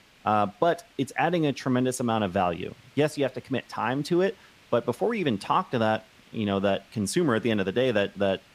uh, but it's adding a tremendous amount of value. Yes, you have to commit time to it, but before we even talk to that, you know, that consumer at the end of the day that that